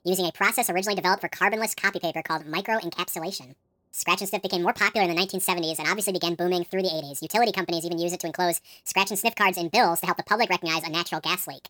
using a process originally developed for carbonless copy paper called microencapsulation. Scratch and sniff became more popular in the 1970s and obviously began booming through the 80s. Utility companies even use it to enclose scratch and sniff cards in bills to help the public recognize a natural gas leak.